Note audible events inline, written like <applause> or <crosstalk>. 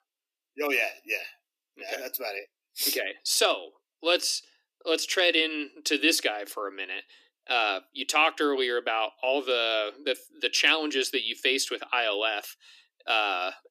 Oh yeah. Yeah. Yeah. Okay. That's about it. <laughs> okay. So let's, let's tread in to this guy for a minute. Uh, you talked earlier about all the, the the challenges that you faced with ILF uh,